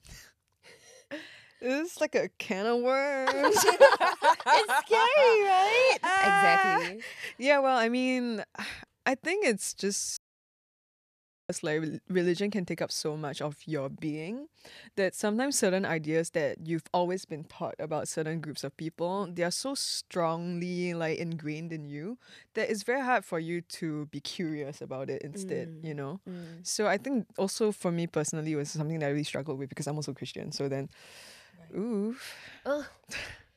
like a can of worms it's scary right uh, exactly yeah well i mean i think it's just because like religion can take up so much of your being that sometimes certain ideas that you've always been taught about certain groups of people they are so strongly like ingrained in you that it's very hard for you to be curious about it instead mm. you know mm. so i think also for me personally it was something that i really struggled with because i'm also christian so then right. oof. Oh.